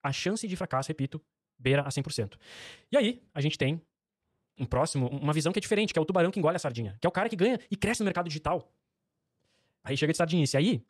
a chance de fracasso, repito, Beira a 100%. E aí, a gente tem um próximo, uma visão que é diferente, que é o tubarão que engole a sardinha. Que é o cara que ganha e cresce no mercado digital. Aí chega de sardinice. Aí,